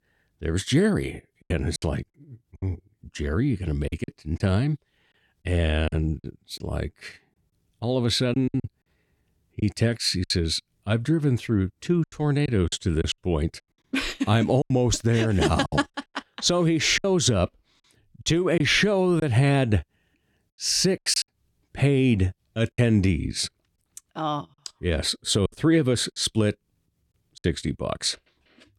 there was Jerry. And it's like, oh, Jerry, you're going to make it in time? And it's like, all of a sudden, he texts, he says, I've driven through two tornadoes to this point. I'm almost there now, so he shows up to a show that had six paid attendees. Oh, yes. So three of us split sixty bucks.